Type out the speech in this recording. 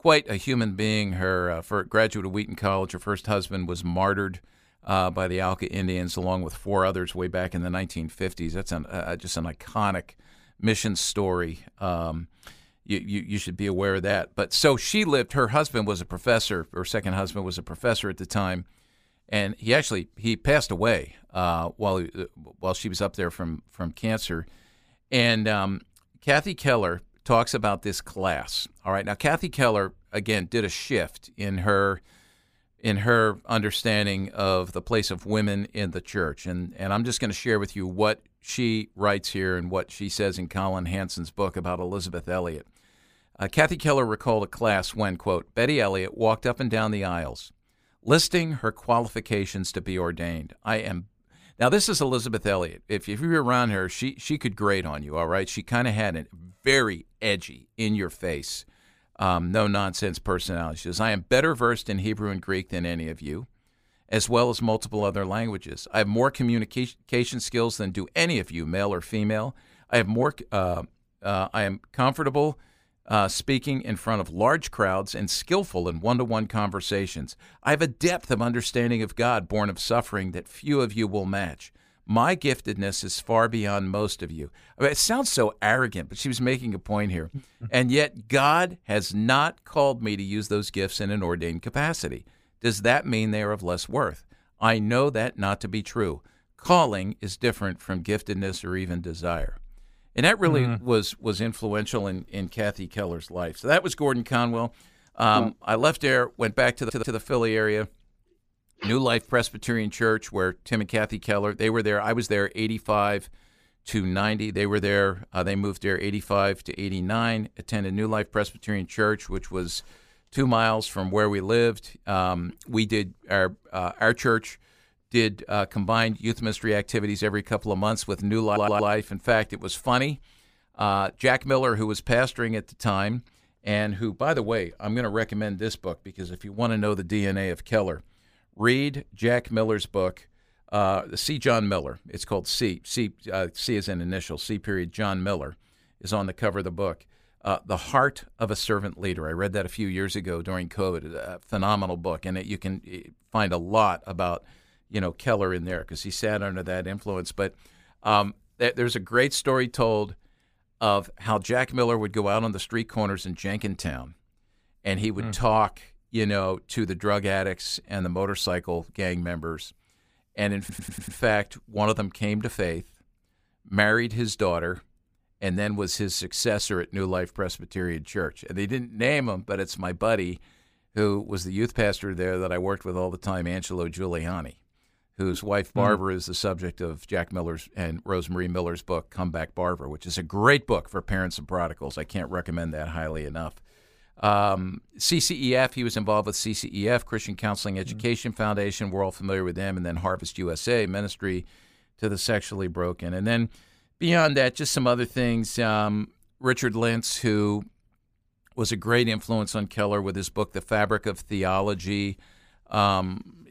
a human being. Her uh, for graduate of Wheaton College. Her first husband was martyred. Uh, by the Alka Indians, along with four others, way back in the 1950s. That's an, uh, just an iconic mission story. Um, you, you, you should be aware of that. But so she lived. Her husband was a professor. Her second husband was a professor at the time, and he actually he passed away uh, while he, while she was up there from from cancer. And um, Kathy Keller talks about this class. All right, now Kathy Keller again did a shift in her in her understanding of the place of women in the church and, and i'm just going to share with you what she writes here and what she says in colin Hansen's book about elizabeth elliot uh, kathy keller recalled a class when quote betty elliot walked up and down the aisles listing her qualifications to be ordained i am now this is elizabeth elliot if, if you were around her she, she could grade on you all right she kind of had it very edgy in your face um, no nonsense personalities. I am better versed in Hebrew and Greek than any of you, as well as multiple other languages. I have more communication skills than do any of you, male or female. I have more. Uh, uh, I am comfortable uh, speaking in front of large crowds and skillful in one-to-one conversations. I have a depth of understanding of God born of suffering that few of you will match. My giftedness is far beyond most of you. I mean, it sounds so arrogant, but she was making a point here. And yet, God has not called me to use those gifts in an ordained capacity. Does that mean they are of less worth? I know that not to be true. Calling is different from giftedness or even desire. And that really mm-hmm. was was influential in, in Kathy Keller's life. So that was Gordon Conwell. Um, yeah. I left there, went back to the Philly area new life presbyterian church where tim and kathy keller they were there i was there 85 to 90 they were there uh, they moved there 85 to 89 attended new life presbyterian church which was two miles from where we lived um, we did our, uh, our church did uh, combined youth ministry activities every couple of months with new life in fact it was funny uh, jack miller who was pastoring at the time and who by the way i'm going to recommend this book because if you want to know the dna of keller Read Jack Miller's book. Uh, C. John Miller. It's called C. C. Uh, C. is an in initial C. Period. John Miller is on the cover of the book. Uh, the Heart of a Servant Leader. I read that a few years ago during COVID. A Phenomenal book. And it, you can find a lot about, you know, Keller in there because he sat under that influence. But um, th- there's a great story told of how Jack Miller would go out on the street corners in Jenkintown, and he would mm-hmm. talk. You know, to the drug addicts and the motorcycle gang members, and in fact, one of them came to faith, married his daughter, and then was his successor at New Life Presbyterian Church. And they didn't name him, but it's my buddy, who was the youth pastor there that I worked with all the time, Angelo Giuliani, whose wife Barbara is the subject of Jack Miller's and Rosemary Miller's book "Come Back, Barbara," which is a great book for parents of prodigals. I can't recommend that highly enough. Um, CCEF, he was involved with CCEF, Christian Counseling Education mm-hmm. Foundation. We're all familiar with them, and then Harvest USA Ministry to the sexually broken, and then beyond that, just some other things. Um, Richard Lentz, who was a great influence on Keller with his book The Fabric of Theology. Um,